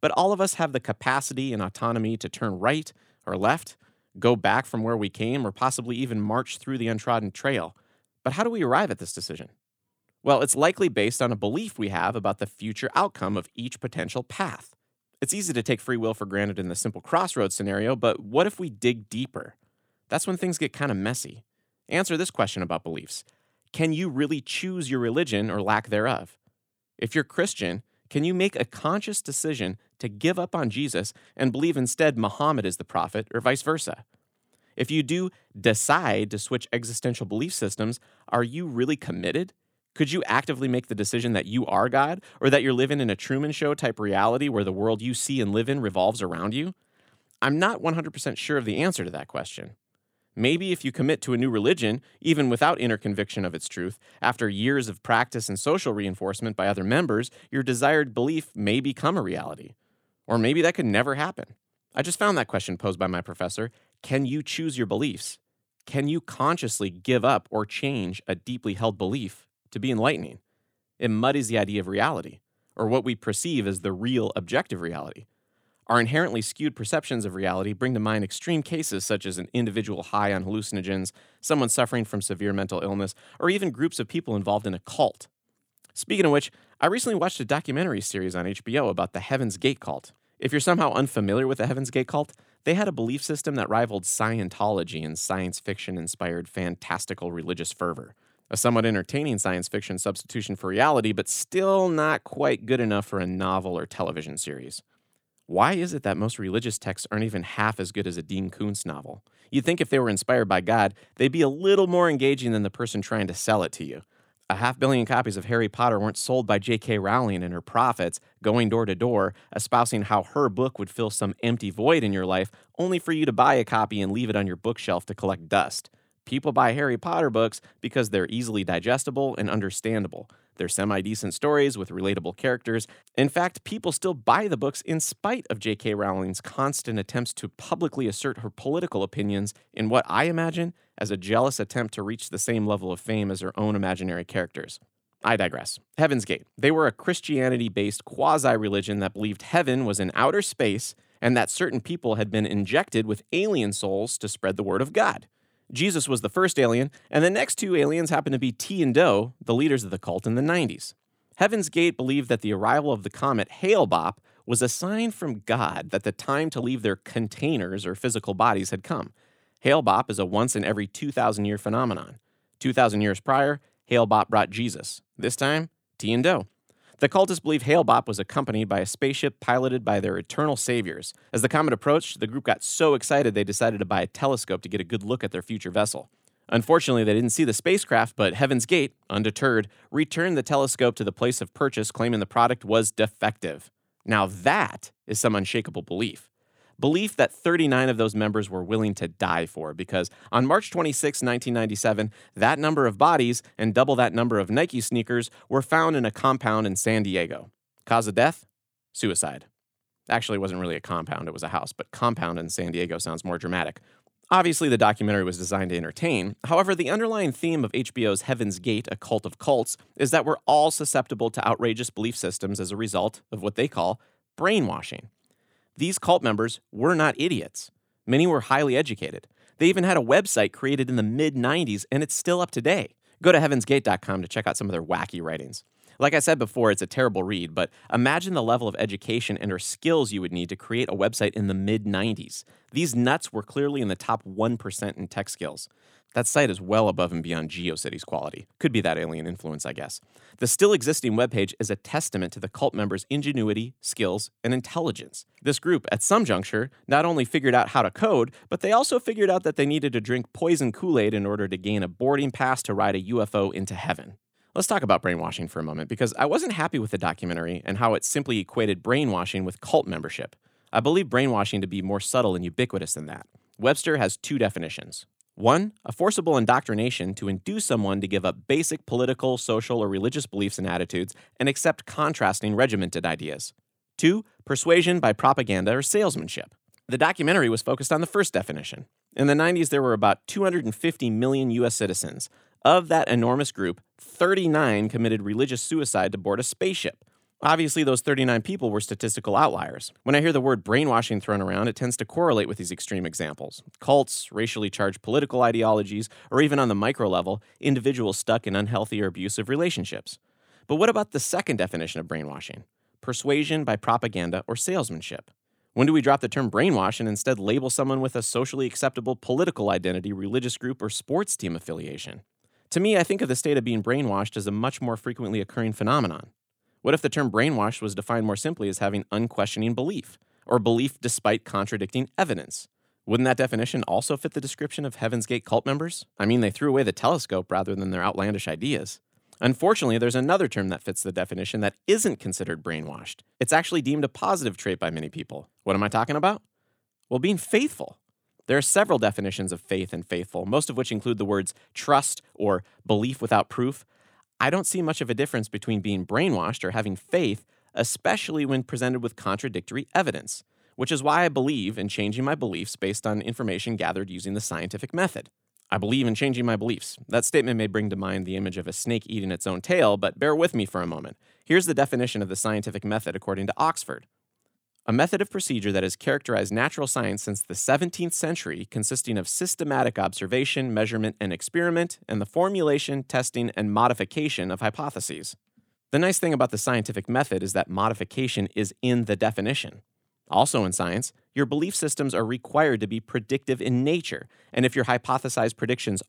but all of us have the capacity and autonomy to turn right or left, go back from where we came, or possibly even march through the untrodden trail. But how do we arrive at this decision? Well, it's likely based on a belief we have about the future outcome of each potential path. It's easy to take free will for granted in the simple crossroads scenario, but what if we dig deeper? That's when things get kind of messy. Answer this question about beliefs. Can you really choose your religion or lack thereof? If you're Christian, can you make a conscious decision to give up on Jesus and believe instead Muhammad is the prophet or vice versa? If you do decide to switch existential belief systems, are you really committed? Could you actively make the decision that you are God or that you're living in a Truman Show type reality where the world you see and live in revolves around you? I'm not 100% sure of the answer to that question. Maybe if you commit to a new religion, even without inner conviction of its truth, after years of practice and social reinforcement by other members, your desired belief may become a reality. Or maybe that could never happen. I just found that question posed by my professor Can you choose your beliefs? Can you consciously give up or change a deeply held belief to be enlightening? It muddies the idea of reality, or what we perceive as the real objective reality. Our inherently skewed perceptions of reality bring to mind extreme cases such as an individual high on hallucinogens, someone suffering from severe mental illness, or even groups of people involved in a cult. Speaking of which, I recently watched a documentary series on HBO about the Heaven's Gate cult. If you're somehow unfamiliar with the Heaven's Gate cult, they had a belief system that rivaled Scientology in science fiction inspired fantastical religious fervor, a somewhat entertaining science fiction substitution for reality, but still not quite good enough for a novel or television series. Why is it that most religious texts aren't even half as good as a Dean Koontz novel? You'd think if they were inspired by God, they'd be a little more engaging than the person trying to sell it to you. A half billion copies of Harry Potter weren't sold by J.K. Rowling and her profits going door to door, espousing how her book would fill some empty void in your life, only for you to buy a copy and leave it on your bookshelf to collect dust. People buy Harry Potter books because they're easily digestible and understandable their semi-decent stories with relatable characters in fact people still buy the books in spite of jk rowling's constant attempts to publicly assert her political opinions in what i imagine as a jealous attempt to reach the same level of fame as her own imaginary characters. i digress heaven's gate they were a christianity based quasi-religion that believed heaven was in outer space and that certain people had been injected with alien souls to spread the word of god. Jesus was the first alien, and the next two aliens happened to be T and Do, the leaders of the cult in the 90s. Heaven's Gate believed that the arrival of the comet Hale-Bopp was a sign from God that the time to leave their containers or physical bodies had come. Hale-Bopp is a once-in-every 2000-year phenomenon. 2000 years prior, Hale-Bopp brought Jesus. This time, T and Doe. The cultists believe Bop was accompanied by a spaceship piloted by their eternal saviors. As the comet approached, the group got so excited they decided to buy a telescope to get a good look at their future vessel. Unfortunately, they didn't see the spacecraft, but Heaven's Gate, undeterred, returned the telescope to the place of purchase, claiming the product was defective. Now, that is some unshakable belief. Belief that 39 of those members were willing to die for, because on March 26, 1997, that number of bodies and double that number of Nike sneakers were found in a compound in San Diego. Cause of death? Suicide. Actually, it wasn't really a compound, it was a house, but compound in San Diego sounds more dramatic. Obviously, the documentary was designed to entertain. However, the underlying theme of HBO's Heaven's Gate, a cult of cults, is that we're all susceptible to outrageous belief systems as a result of what they call brainwashing. These cult members were not idiots. Many were highly educated. They even had a website created in the mid 90s, and it's still up today. Go to Heavensgate.com to check out some of their wacky writings. Like I said before, it's a terrible read, but imagine the level of education and or skills you would need to create a website in the mid 90s. These nuts were clearly in the top 1% in tech skills. That site is well above and beyond GeoCities quality. Could be that alien influence, I guess. The still existing webpage is a testament to the cult members' ingenuity, skills, and intelligence. This group, at some juncture, not only figured out how to code, but they also figured out that they needed to drink poison Kool Aid in order to gain a boarding pass to ride a UFO into heaven. Let's talk about brainwashing for a moment because I wasn't happy with the documentary and how it simply equated brainwashing with cult membership. I believe brainwashing to be more subtle and ubiquitous than that. Webster has two definitions. One, a forcible indoctrination to induce someone to give up basic political, social, or religious beliefs and attitudes and accept contrasting regimented ideas. Two, persuasion by propaganda or salesmanship. The documentary was focused on the first definition. In the 90s, there were about 250 million US citizens. Of that enormous group, 39 committed religious suicide to board a spaceship. Obviously, those 39 people were statistical outliers. When I hear the word brainwashing thrown around, it tends to correlate with these extreme examples cults, racially charged political ideologies, or even on the micro level, individuals stuck in unhealthy or abusive relationships. But what about the second definition of brainwashing persuasion by propaganda or salesmanship? When do we drop the term brainwash and instead label someone with a socially acceptable political identity, religious group, or sports team affiliation? To me, I think of the state of being brainwashed as a much more frequently occurring phenomenon. What if the term brainwashed was defined more simply as having unquestioning belief, or belief despite contradicting evidence? Wouldn't that definition also fit the description of Heaven's Gate cult members? I mean, they threw away the telescope rather than their outlandish ideas. Unfortunately, there's another term that fits the definition that isn't considered brainwashed. It's actually deemed a positive trait by many people. What am I talking about? Well, being faithful. There are several definitions of faith and faithful, most of which include the words trust or belief without proof. I don't see much of a difference between being brainwashed or having faith, especially when presented with contradictory evidence, which is why I believe in changing my beliefs based on information gathered using the scientific method. I believe in changing my beliefs. That statement may bring to mind the image of a snake eating its own tail, but bear with me for a moment. Here's the definition of the scientific method according to Oxford. A method of procedure that has characterized natural science since the 17th century, consisting of systematic observation, measurement, and experiment, and the formulation, testing, and modification of hypotheses. The nice thing about the scientific method is that modification is in the definition. Also in science, your belief systems are required to be predictive in nature, and if your hypothesized predictions